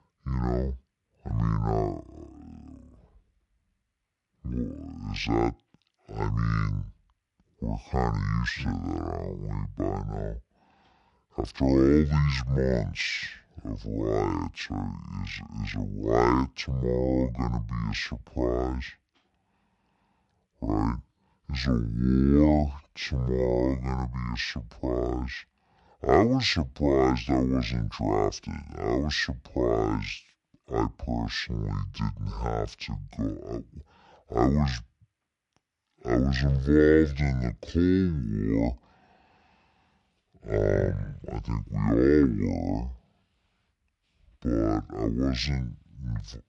You know, I mean, are, are, well, is that, I mean, we're kind of used mm-hmm. to that, aren't we, by now? After all these months of riots, are, is, is a riot tomorrow going to be a surprise? right is a war tomorrow going to be a surprise i was surprised i wasn't drafted i was surprised i personally didn't have to go i, I was i was involved in the cold war um, mm-hmm. i think we all were but i wasn't